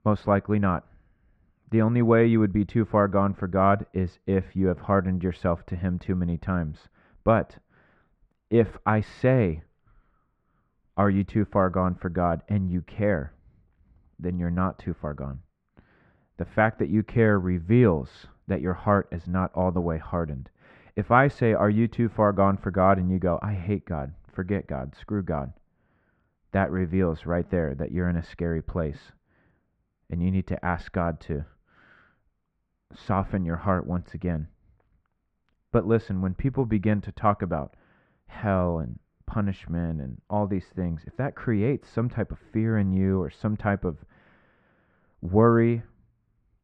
Most likely not. The only way you would be too far gone for God is if you have hardened yourself to Him too many times. But if I say, Are you too far gone for God and you care? Then you're not too far gone. The fact that you care reveals that your heart is not all the way hardened. If I say, Are you too far gone for God? and you go, I hate God, forget God, screw God, that reveals right there that you're in a scary place and you need to ask God to soften your heart once again. But listen, when people begin to talk about hell and punishment and all these things if that creates some type of fear in you or some type of worry while